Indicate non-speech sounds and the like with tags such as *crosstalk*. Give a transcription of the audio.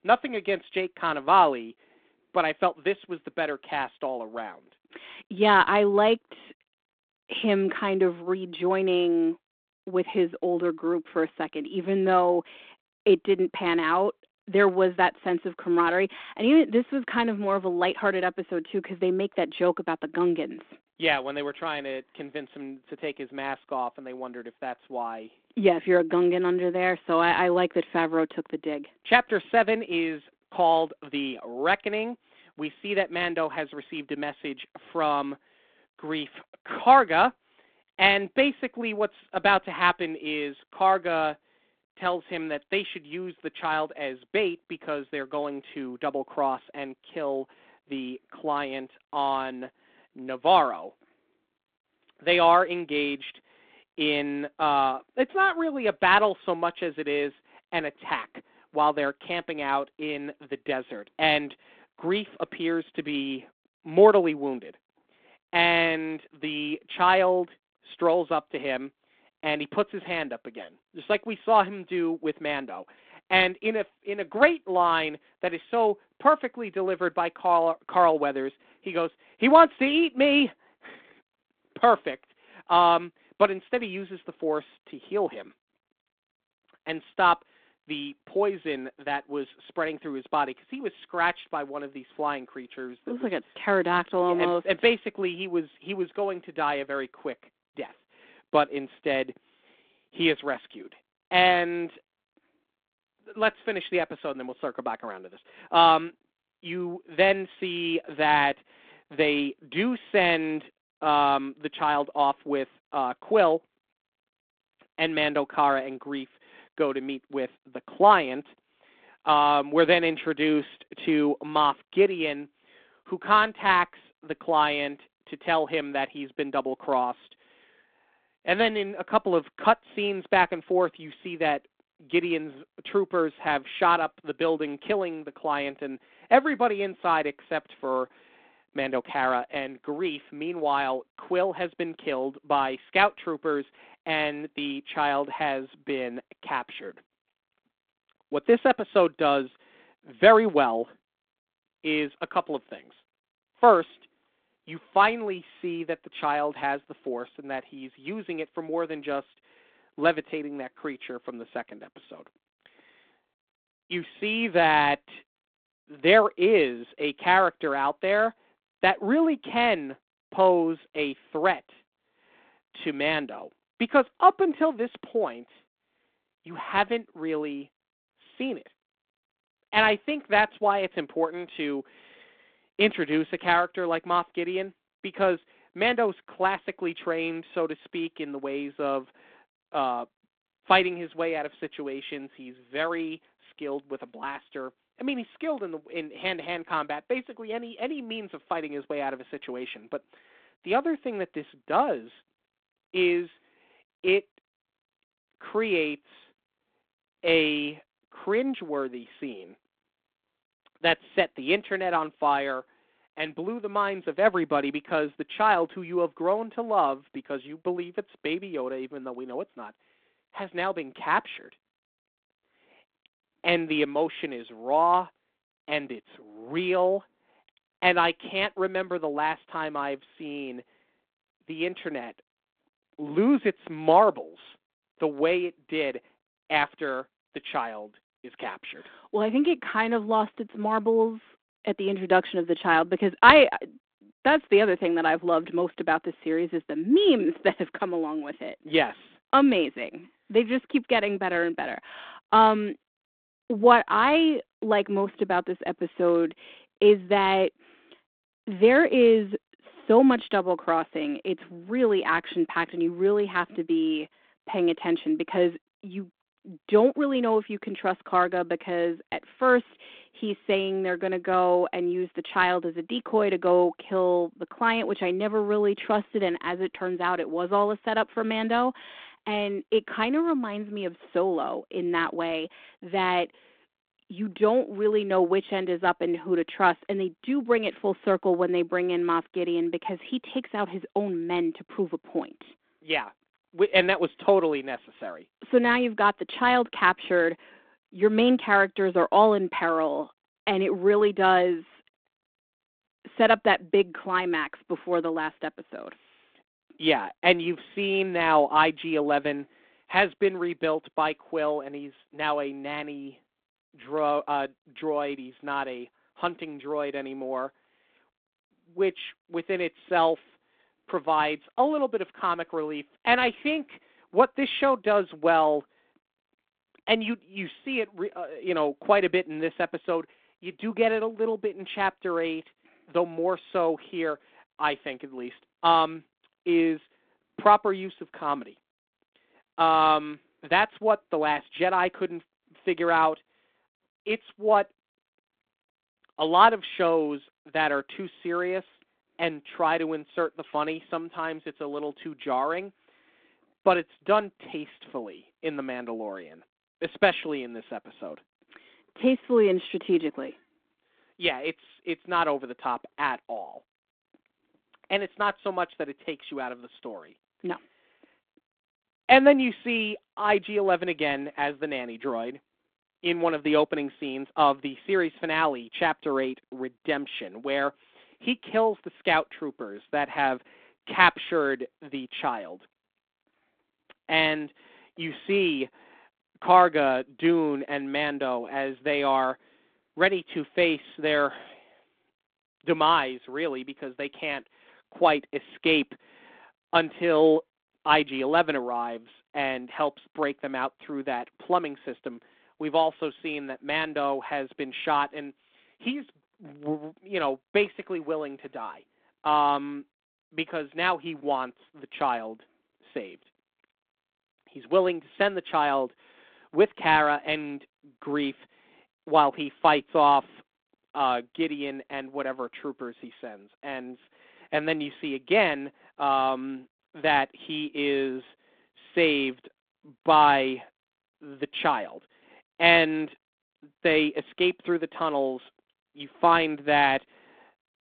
Nothing against Jake Cannavale. But I felt this was the better cast all around. Yeah, I liked him kind of rejoining with his older group for a second, even though it didn't pan out. There was that sense of camaraderie. And even this was kind of more of a lighthearted episode, too, because they make that joke about the Gungans. Yeah, when they were trying to convince him to take his mask off and they wondered if that's why. Yeah, if you're a Gungan under there. So I, I like that Favreau took the dig. Chapter seven is. Called The Reckoning. We see that Mando has received a message from Grief Karga. And basically, what's about to happen is Karga tells him that they should use the child as bait because they're going to double cross and kill the client on Navarro. They are engaged in, uh, it's not really a battle so much as it is an attack. While they're camping out in the desert, and grief appears to be mortally wounded, and the child strolls up to him, and he puts his hand up again, just like we saw him do with Mando, and in a in a great line that is so perfectly delivered by Carl Carl Weathers, he goes, "He wants to eat me." *laughs* Perfect. Um, but instead, he uses the Force to heal him and stop the poison that was spreading through his body because he was scratched by one of these flying creatures that it was, was like a pterodactyl almost and, and basically he was he was going to die a very quick death but instead he is rescued and let's finish the episode and then we'll circle back around to this um, you then see that they do send um, the child off with uh, quill and Mando, Kara, and grief ...go to meet with the client. Um, we're then introduced to Moff Gideon... ...who contacts the client to tell him that he's been double-crossed. And then in a couple of cut scenes back and forth... ...you see that Gideon's troopers have shot up the building... ...killing the client and everybody inside... ...except for Mando Cara and Grief. Meanwhile, Quill has been killed by scout troopers... And the child has been captured. What this episode does very well is a couple of things. First, you finally see that the child has the force and that he's using it for more than just levitating that creature from the second episode. You see that there is a character out there that really can pose a threat to Mando because up until this point, you haven't really seen it. and i think that's why it's important to introduce a character like moth gideon, because mando's classically trained, so to speak, in the ways of uh, fighting his way out of situations. he's very skilled with a blaster. i mean, he's skilled in, the, in hand-to-hand combat, basically any any means of fighting his way out of a situation. but the other thing that this does is, it creates a cringeworthy scene that set the internet on fire and blew the minds of everybody because the child who you have grown to love because you believe it's baby Yoda, even though we know it's not, has now been captured. And the emotion is raw and it's real. And I can't remember the last time I've seen the internet. Lose its marbles the way it did after the child is captured. Well, I think it kind of lost its marbles at the introduction of the child because I that's the other thing that I've loved most about this series is the memes that have come along with it. Yes, amazing, they just keep getting better and better. Um, what I like most about this episode is that there is so much double crossing. It's really action packed and you really have to be paying attention because you don't really know if you can trust Karga because at first he's saying they're going to go and use the child as a decoy to go kill the client which I never really trusted and as it turns out it was all a setup for Mando and it kind of reminds me of Solo in that way that you don't really know which end is up and who to trust. And they do bring it full circle when they bring in Moff Gideon because he takes out his own men to prove a point. Yeah. And that was totally necessary. So now you've got the child captured. Your main characters are all in peril. And it really does set up that big climax before the last episode. Yeah. And you've seen now IG 11 has been rebuilt by Quill and he's now a nanny. Dro- uh, droid. He's not a hunting droid anymore, which within itself provides a little bit of comic relief. And I think what this show does well, and you you see it re- uh, you know quite a bit in this episode. You do get it a little bit in chapter eight, though more so here. I think at least um, is proper use of comedy. Um, that's what the last Jedi couldn't figure out. It's what a lot of shows that are too serious and try to insert the funny sometimes it's a little too jarring, but it's done tastefully in The Mandalorian, especially in this episode. Tastefully and strategically. Yeah, it's, it's not over the top at all. And it's not so much that it takes you out of the story. No. And then you see IG 11 again as the nanny droid. In one of the opening scenes of the series finale, Chapter 8 Redemption, where he kills the scout troopers that have captured the child. And you see Karga, Dune, and Mando as they are ready to face their demise, really, because they can't quite escape until IG 11 arrives and helps break them out through that plumbing system. We've also seen that Mando has been shot and he's you know, basically willing to die um, because now he wants the child saved. He's willing to send the child with Kara and grief while he fights off uh, Gideon and whatever troopers he sends. And, and then you see again um, that he is saved by the child. And they escape through the tunnels. You find that